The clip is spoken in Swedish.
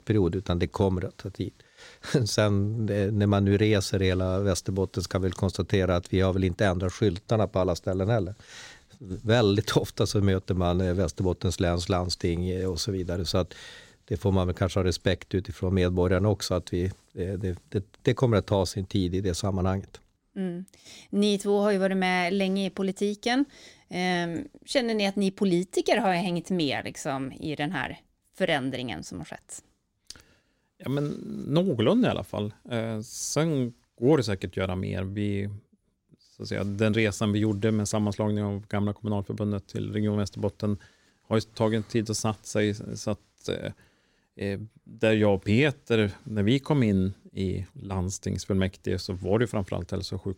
Utan det kommer att ta tid. Sen när man nu reser hela Västerbotten ska kan vi konstatera att vi har väl inte ändrat skyltarna på alla ställen heller. Väldigt ofta så möter man Västerbottens läns landsting och så vidare. Så att det får man väl kanske ha respekt utifrån medborgarna också. att vi, det, det, det kommer att ta sin tid i det sammanhanget. Mm. Ni två har ju varit med länge i politiken. Eh, känner ni att ni politiker har hängt med liksom i den här förändringen som har skett? Ja, men, någorlunda i alla fall. Eh, sen går det säkert att göra mer. Vi, så att säga, den resan vi gjorde med sammanslagning av gamla kommunalförbundet till Region Västerbotten har ju tagit tid att satsa. Där jag och Peter, när vi kom in i landstingsfullmäktige så var det framförallt hälso och